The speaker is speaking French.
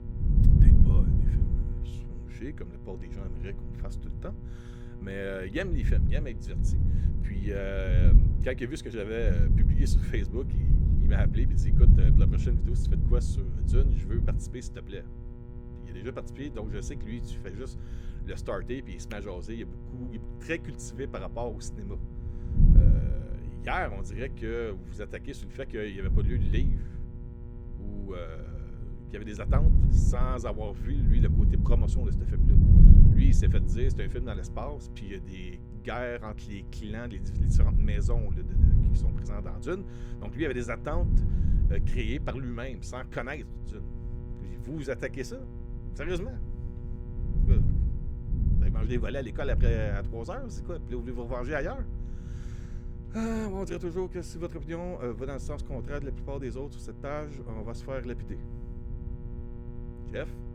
Peut-être pas des films songés, comme le port des gens aimerait qu'on fasse tout le temps. Mais euh, il aime les films, il aime être diverti. Puis euh, quand il a vu ce que j'avais publié sur Facebook, il, il m'a appelé puis il dit, écoute, pour la prochaine vidéo, si tu fais de quoi sur Dune, je veux participer s'il te plaît. Il est déjà participé, donc je sais que lui, tu fais juste le starter, puis il se met à jaser. Il, a beaucoup, il est très cultivé par rapport au cinéma. Euh, hier, on dirait que vous vous attaquez sur le fait qu'il n'y avait pas de lieu de livre, ou euh, qu'il y avait des attentes sans avoir vu, lui, le côté promotion de ce film-là. Lui, il s'est fait dire que c'est un film dans l'espace, puis il y a des guerres entre les clans, les différentes maisons là, de, de, qui sont présentes dans Dune. Donc, lui, il avait des attentes euh, créées par lui-même, sans connaître Dune. Vous vous attaquez ça Sérieusement? C'est quoi? Vous avez mangé des volets à l'école après à 3 heures, c'est quoi? Puis là, vous voulez vous revenger ailleurs? Ah, on dirait toujours que si votre opinion va dans le sens contraire de la plupart des autres sur cette page, on va se faire lapider. Jeff,